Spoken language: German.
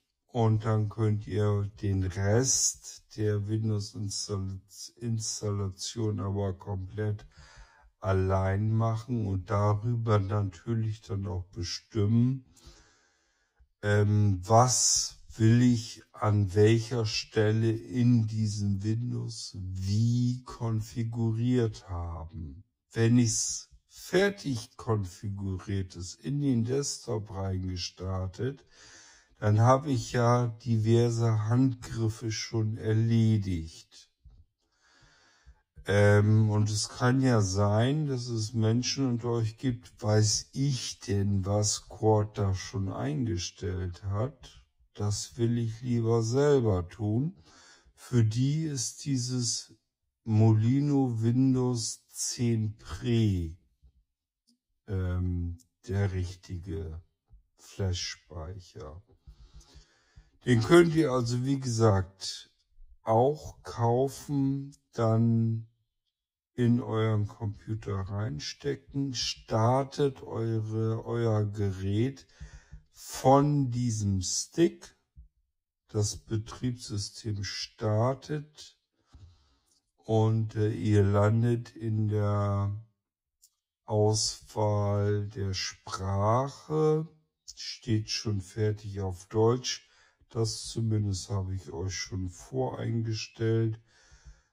und dann könnt ihr den Rest der Windows-Installation aber komplett allein machen und darüber natürlich dann auch bestimmen, was will ich an welcher Stelle in diesem Windows wie konfiguriert haben. Wenn ich es fertig konfiguriert ist, in den Desktop reingestartet, dann habe ich ja diverse Handgriffe schon erledigt. Und es kann ja sein, dass es Menschen unter euch gibt, weiß ich denn, was Quart da schon eingestellt hat, das will ich lieber selber tun. Für die ist dieses Molino Windows 10 Pre, ähm, der richtige Flash-Speicher. Den könnt ihr also, wie gesagt, auch kaufen, dann in euren Computer reinstecken. Startet eure, euer Gerät von diesem Stick, das Betriebssystem startet und äh, ihr landet in der Auswahl der Sprache. Steht schon fertig auf Deutsch. Das zumindest habe ich euch schon voreingestellt,